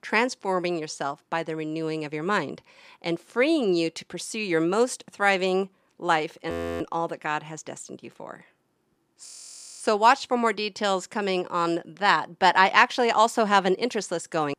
transforming yourself by the renewing of your mind and freeing you to pursue your most thriving life and all that God has destined you for. So, watch for more details coming on that. But I actually also have an interest list going.